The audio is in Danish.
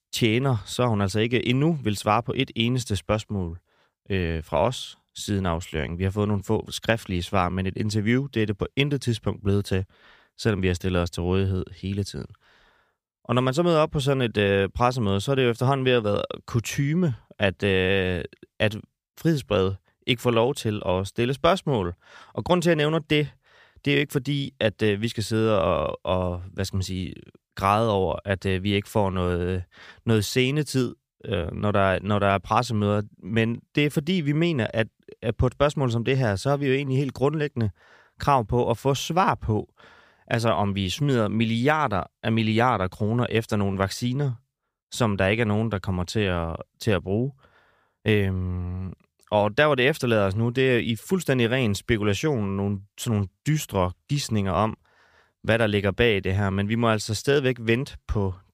tjener, så har hun altså ikke endnu vil svare på et eneste spørgsmål øh, fra os siden afsløringen. Vi har fået nogle få skriftlige svar, men et interview, det er det på intet tidspunkt blevet til, selvom vi har stillet os til rådighed hele tiden. Og når man så møder op på sådan et øh, pressemøde, så er det jo efterhånden ved at være kostume, at, øh, at frihedsbredet ikke får lov til at stille spørgsmål. Og grund til, at jeg nævner det, det er jo ikke fordi, at øh, vi skal sidde og, og hvad skal man sige, græde over, at øh, vi ikke får noget, noget tid, øh, når, der, når der er pressemøder. Men det er fordi, vi mener, at, at på et spørgsmål som det her, så har vi jo egentlig helt grundlæggende krav på at få svar på. Altså om vi smider milliarder af milliarder kroner efter nogle vacciner, som der ikke er nogen, der kommer til at, til at bruge. Øhm, og der var det efterlader os nu. Det er i fuldstændig ren spekulation sådan nogle dystre gissninger om, hvad der ligger bag det her. Men vi må altså stadigvæk vente på